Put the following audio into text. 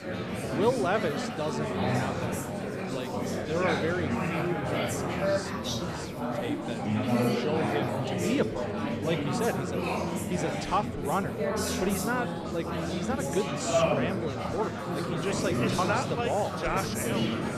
Will Levis doesn't have that at all. Like, there are very few moments on his on his tape that show him to be a playmaker. Like you said, he's a he's a tough runner, but he's not like he's not a good scrambling quarterback. Like he just it's, like it's tucks not the like ball. Josh Allen,